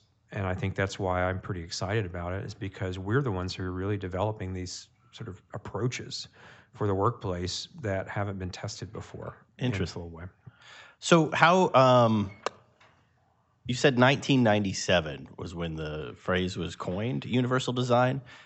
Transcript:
and i think that's why i'm pretty excited about it is because we're the ones who are really developing these sort of approaches for the workplace that haven't been tested before interesting in way so how um, you said 1997 was when the phrase was coined universal design